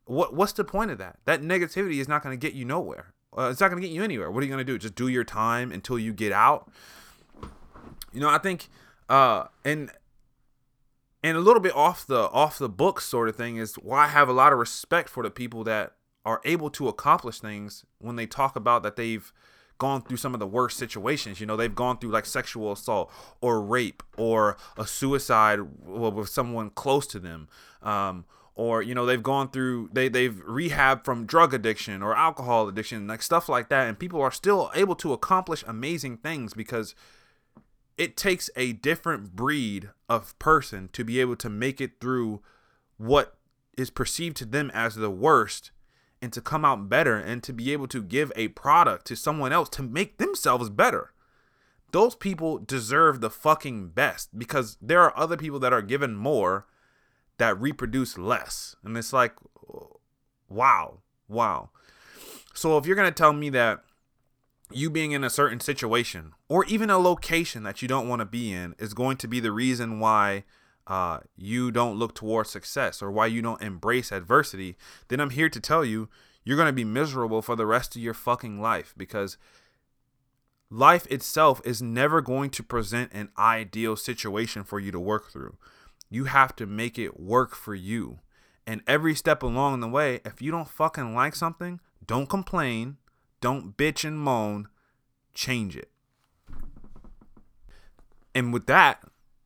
what. what's the point of that? That negativity is not going to get you nowhere. Uh, it's not going to get you anywhere. What are you going to do? Just do your time until you get out? You know, I think, uh, and, and a little bit off the off the book sort of thing is why I have a lot of respect for the people that are able to accomplish things when they talk about that they've gone through some of the worst situations. You know, they've gone through like sexual assault or rape or a suicide with someone close to them, um, or you know, they've gone through they they've rehab from drug addiction or alcohol addiction, like stuff like that, and people are still able to accomplish amazing things because. It takes a different breed of person to be able to make it through what is perceived to them as the worst and to come out better and to be able to give a product to someone else to make themselves better. Those people deserve the fucking best because there are other people that are given more that reproduce less. And it's like, wow, wow. So if you're going to tell me that. You being in a certain situation or even a location that you don't want to be in is going to be the reason why uh, you don't look towards success or why you don't embrace adversity. Then I'm here to tell you, you're going to be miserable for the rest of your fucking life because life itself is never going to present an ideal situation for you to work through. You have to make it work for you. And every step along the way, if you don't fucking like something, don't complain. Don't bitch and moan. Change it. And with that,